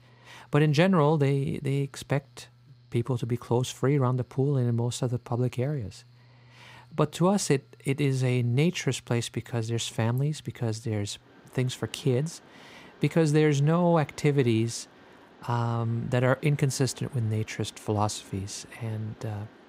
But in general, they they expect people to be clothes free around the pool and in most of the public areas. But to us, it it is a naturist place because there's families, because there's things for kids, because there's no activities um, that are inconsistent with naturist philosophies and. Uh,